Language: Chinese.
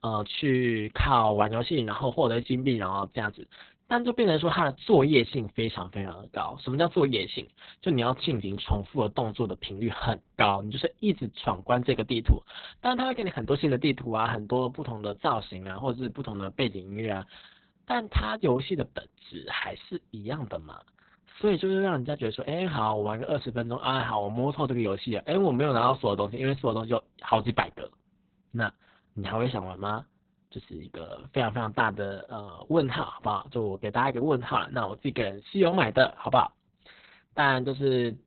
呃去靠玩游戏，然后获得金币，然后这样子。但就变成说它的作业性非常非常的高。什么叫作业性？就你要进行重复的动作的频率很高，你就是一直闯关这个地图。但它会给你很多新的地图啊，很多不同的造型啊，或者是不同的背景音乐啊。但它游戏的本质还是一样的嘛。所以就又让人家觉得说，哎、欸，好，我玩个二十分钟啊，好，我摸透这个游戏了，哎、欸，我没有拿到所有东西，因为所有东西有好几百个，那你还会想玩吗？就是一个非常非常大的呃问号，好不好？就我给大家一个问号了。那我自己个人是有买的，好不好？但就是